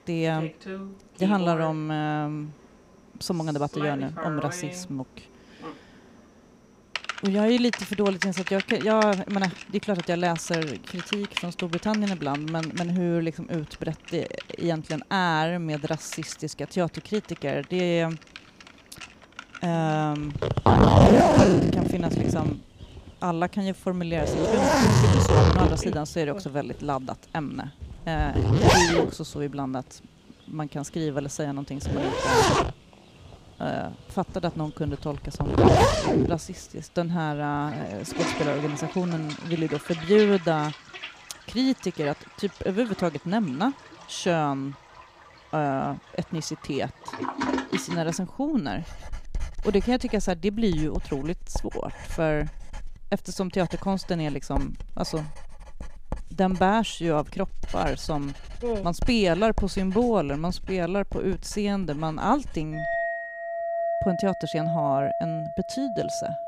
det, det handlar om, eh, så många debatter gör nu, om rasism och, och Jag är ju lite för dåligt insatt. Jag, jag, jag det är klart att jag läser kritik från Storbritannien ibland, men, men hur liksom utbrett det egentligen är med rasistiska teaterkritiker. Det är, eh, det är klart att det kan finnas... Liksom, alla kan ju formulera sig klumpigt och så, men å andra sidan så är det också väldigt laddat ämne. Eh, det är ju också så ibland att man kan skriva eller säga någonting som man inte eh, fattade att någon kunde tolka som Rasistiskt. den här uh, skådespelarorganisationen vill ju då förbjuda kritiker att typ överhuvudtaget nämna kön, uh, etnicitet i sina recensioner. Och det kan jag tycka så här, det blir ju otroligt svårt, För eftersom teaterkonsten är liksom, alltså, den bärs ju av kroppar som mm. man spelar på symboler, man spelar på utseende, man allting på en teaterscen har en betydelse